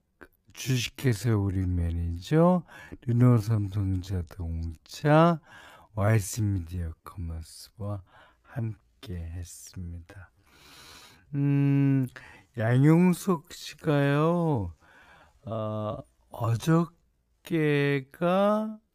주식회사 우리 면이죠. 리노삼성자동차 와이스미디어 커머스와 함께 했습니다. 음, 양용석 씨가요. 어, 어저께가